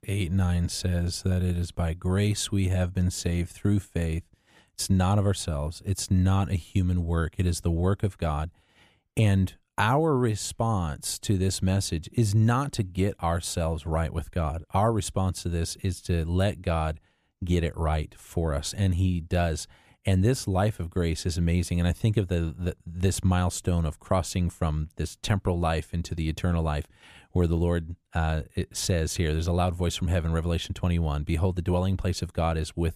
8, 9 says that it is by grace we have been saved through faith. It's not of ourselves, it's not a human work, it is the work of God. And our response to this message is not to get ourselves right with God. Our response to this is to let God get it right for us, and He does. And this life of grace is amazing. And I think of the, the, this milestone of crossing from this temporal life into the eternal life, where the Lord uh, it says here, there's a loud voice from heaven, Revelation 21. Behold, the dwelling place of God is